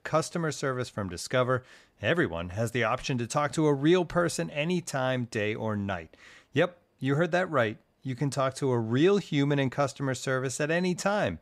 customer service from Discover, everyone has the option to talk to a real person anytime, day or night. Yep, you heard that right. You can talk to a real human in customer service at any time.